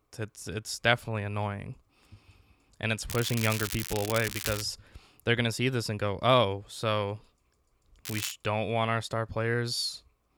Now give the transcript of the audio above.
it's it's, it's definitely annoying and it's pushing younger people away because they're going to see this and go oh so we sh- don't want our star players